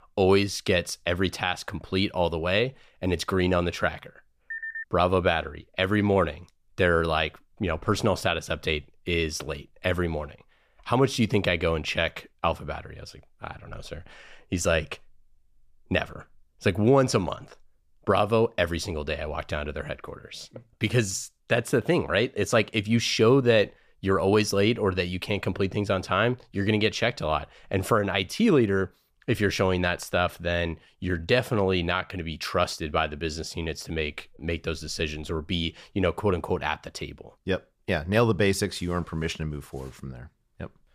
always gets every task complete all the way and it's green on the tracker. Bravo battery every morning, their like, you know, personal status update is late every morning. How much do you think I go and check Alpha battery? I was like, I don't know, sir. He's like, never. It's like once a month. Bravo every single day I walk down to their headquarters because that's the thing, right? It's like if you show that you're always late, or that you can't complete things on time. You're going to get checked a lot. And for an IT leader, if you're showing that stuff, then you're definitely not going to be trusted by the business units to make make those decisions or be, you know, quote unquote, at the table. Yep. Yeah. Nail the basics, you earn permission to move forward from there. Yep.